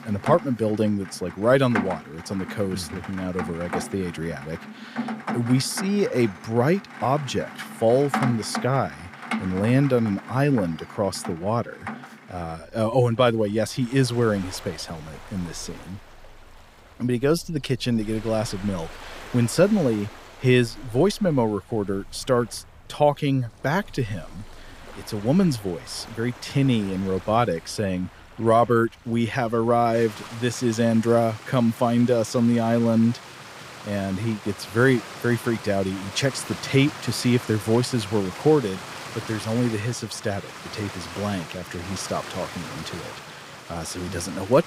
an apartment building that's like right on the water. It's on the coast, mm-hmm. looking out over, I guess, the Adriatic. We see a bright object fall from the sky and land on an island across the water. Uh, oh, and by the way, yes, he is wearing his space helmet in this scene. But he goes to the kitchen to get a glass of milk when suddenly his voice memo recorder starts talking back to him. It's a woman's voice, very tinny and robotic, saying, Robert, we have arrived. This is Andra. Come find us on the island. And he gets very, very freaked out. He, he checks the tape to see if their voices were recorded, but there's only the hiss of static. The tape is blank after he stopped talking into it. Uh, so he doesn't know what